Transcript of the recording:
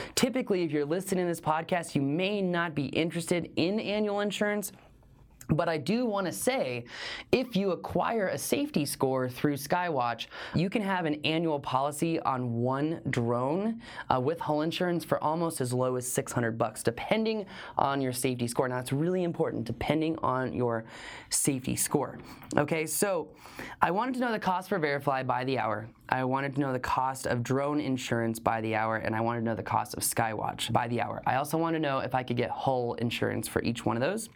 typically, if you're listening to this podcast, you may not be interested in annual insurance. But I do want to say, if you acquire a safety score through Skywatch, you can have an annual policy on one drone uh, with hull insurance for almost as low as six hundred bucks, depending on your safety score. Now, it's really important, depending on your safety score. Okay, so I wanted to know the cost for Verify by the hour i wanted to know the cost of drone insurance by the hour and i wanted to know the cost of skywatch by the hour i also wanted to know if i could get hull insurance for each one of those